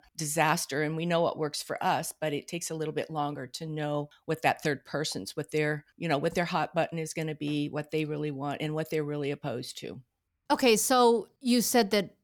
disaster and we know what works for us but it takes a little bit longer to know what that third person's what their you know what their hot button is going to be what they really want and what they're really opposed to okay so you said that